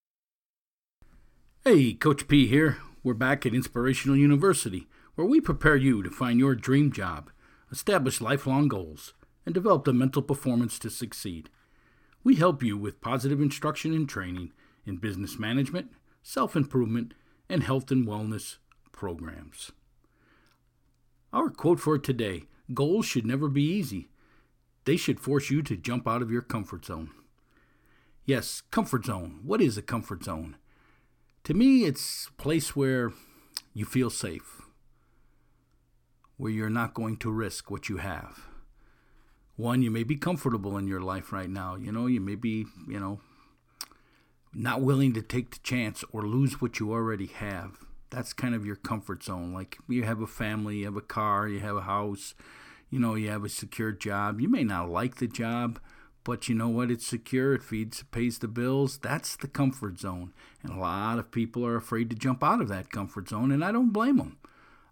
Hey, Coach P here. We're back at Inspirational University. Where we prepare you to find your dream job, establish lifelong goals, and develop the mental performance to succeed. We help you with positive instruction and training in business management, self improvement, and health and wellness programs. Our quote for today Goals should never be easy. They should force you to jump out of your comfort zone. Yes, comfort zone. What is a comfort zone? To me, it's a place where you feel safe. Where you're not going to risk what you have. One, you may be comfortable in your life right now. You know, you may be, you know, not willing to take the chance or lose what you already have. That's kind of your comfort zone. Like you have a family, you have a car, you have a house, you know, you have a secure job. You may not like the job, but you know what? It's secure, it feeds, it pays the bills. That's the comfort zone. And a lot of people are afraid to jump out of that comfort zone, and I don't blame them.